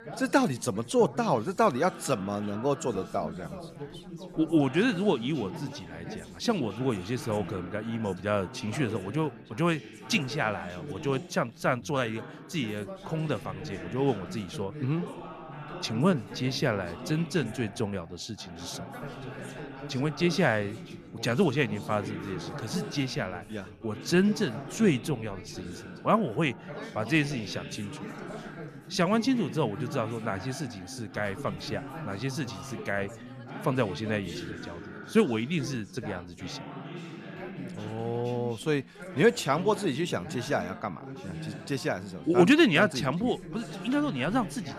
这到底怎么做到？这到底要怎么能够做得到这样子？我我觉得，如果以我自己来讲、啊、像我如果有些时候可能比较 emo、嗯、比较有情绪的时候，我就我就会静下来哦，我就会像这样坐在一个自己的空的房间，我就问我自己说，嗯哼。请问接下来真正最重要的事情是什么？请问接下来，假设我现在已经发生这件事，可是接下来，我真正最重要的事情是什么？然、yeah. 后我会把这件事情想清楚，想完清楚之后，我就知道说哪些事情是该放下，哪些事情是该放在我现在眼前的焦点。所以我一定是这个样子去想。哦、oh,，所以你会强迫自己去想接下来要干嘛？这样接接下来是什么？我,我觉得你要强迫，不是应该说你要让自己